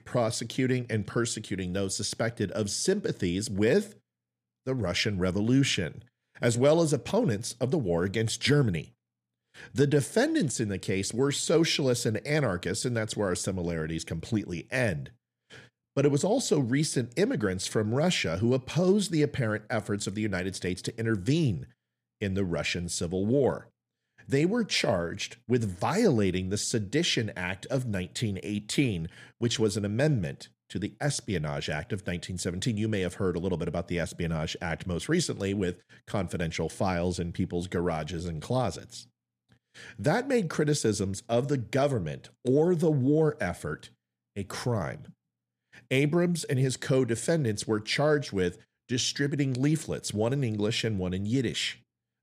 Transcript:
prosecuting and persecuting those suspected of sympathies with the Russian Revolution, as well as opponents of the war against Germany. The defendants in the case were socialists and anarchists, and that's where our similarities completely end. But it was also recent immigrants from Russia who opposed the apparent efforts of the United States to intervene in the Russian Civil War. They were charged with violating the Sedition Act of 1918, which was an amendment to the Espionage Act of 1917. You may have heard a little bit about the Espionage Act most recently with confidential files in people's garages and closets. That made criticisms of the government or the war effort a crime. Abrams and his co defendants were charged with distributing leaflets, one in English and one in Yiddish,